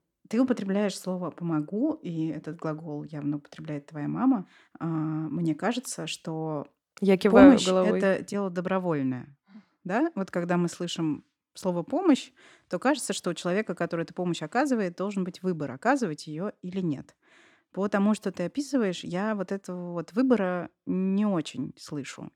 Ты употребляешь слово "помогу" и этот глагол явно употребляет твоя мама. Мне кажется, что я киваю помощь головой. это дело добровольное, да? Вот когда мы слышим слово "помощь", то кажется, что у человека, который эту помощь оказывает, должен быть выбор оказывать ее или нет по тому, что ты описываешь, я вот этого вот выбора не очень слышу.